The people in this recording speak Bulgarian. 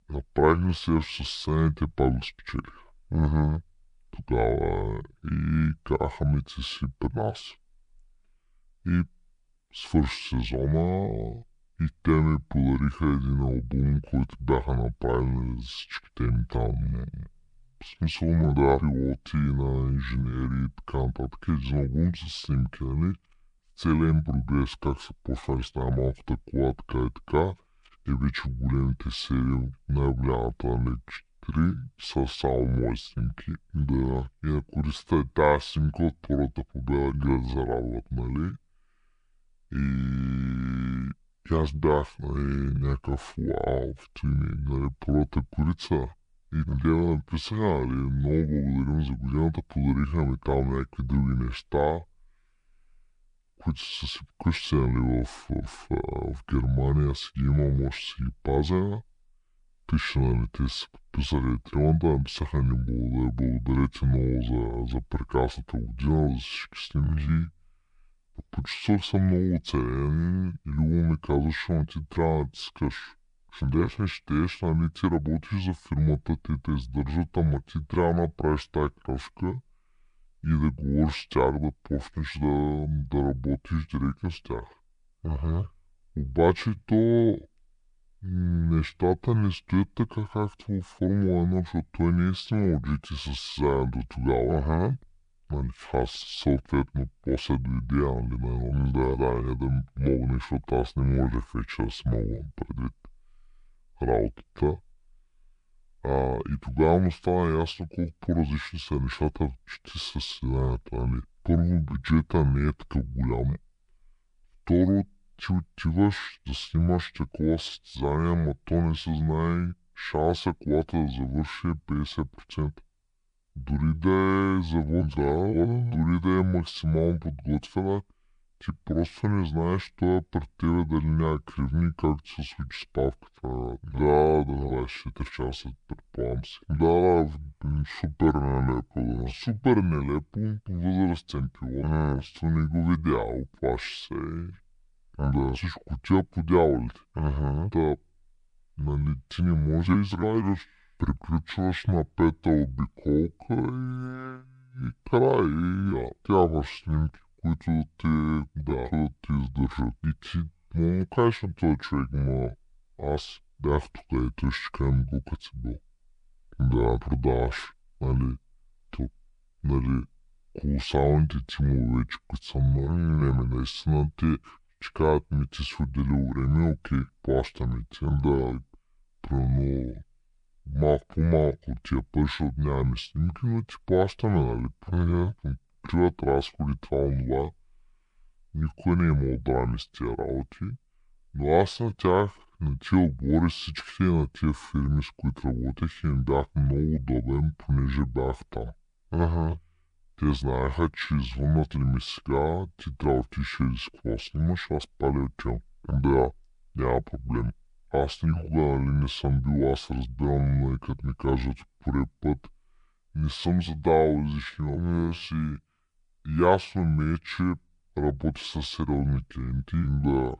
Направихме се ещо и те пак го спечелиха. Mm-hmm. Тогава и каха ми ти си пред нас свърши сезона и те ми подариха един албум, който бяха направили за нали, всички теми там. Mm-hmm. В смисъл, yeah, на да. пилоти, на инженери и така нататък. Един албум с снимки, нали? Целен прогрес, как са почнали с най-малката кола, така и така. И е вече в големите серии, най-голямата, нали, 4 са само мои снимки. Mm-hmm. Да. И на да користа е тази снимка от първата победа, Град за работа, нали? И... и... аз бях нали, някакъв вау, в твими, нали, първата корица. И mm-hmm. те ме написаха, нали, много благодарим за годината, подариха ми там някакви други неща които са си къщи, нали, в, в, в, в, Германия, си ги имам, може да си ги пазя. Пише, нали, те са и трионата, написаха да ни благодаря, благодаря ти много за, за прекрасната година, за всички снимки. Mm-hmm. Почувствах се много оценен и любо ми казваше, ама ти трябва да ти скаш. Ще не ще щеш, нали, ти работиш за фирмата, ти те издържат, ама ти трябва да направиш тази кръжка и да говориш с тях, да почнеш да, да работиш директно с тях. Uh-huh. Обаче то нещата не стоят така, както във Формула 1, защото той не е снимал GT с заедно до тогава. Uh-huh. Нали, аз съответно после дойде нали, на едно да. да ми да помогне, защото аз не можех вече да смогвам предвид работата. А, и тогава му стана ясно колко по-различни са нещата в чети със Първо, бюджета не е такъв голям. Второ, ти отиваш да снимаш такова състезание, ама то не се знае шанса, колата да завърши е 50%. Дори да е завод, да, колата, дори да е максимално подготвена, ти просто не знаеш, той е пред тебе дали няма кривни, както се случи с павката. Да, да. 24 е часа, предполагам си. Да, да, супер нелепо, да. Супер нелепо, възрастен пилот. Mm. Просто не го видя, оплаши се. Да. Всичко тя по дяволите. Mm-hmm. Та, Нали, ти не можеш ти да извадиш. Приключваш на пета обиколка и, и край. Да. И тя снимки, които, да ти, да. които, да, ти, които да. да ти издържат. И ти му кажеш на този човек, но аз бях тук, и той ще кажа ми го, като си бил. Да. Продаш, нали? Топ, нали? колосалните ти му вече, които са yeah. Не, нали. наистина те, казват ми ти си отделил време, окей, плащаме ти. Да. Yeah. Нали. прено малко по-малко от тия пърши от нямаме снимки, но ти плащаме, нали? Криват yeah. разходи, това това, нова. Никой не е имал драми с тия работи. Но аз на тях, на тия отбори, всичките и на тия фирми, с които работех, им бях много удобен, понеже бях там. Ага. Uh-huh. Те знаеха, че звъната ли ми сега, ти трябва да отиш и да снимаш, аз паля очи. Да. Няма проблем. Аз никога, нали, не съм бил, аз разбирам, но и ми кажат по път, не съм задавал излишни въпроси. Yeah ясно ми е, че работи с сериозни клиенти. Да.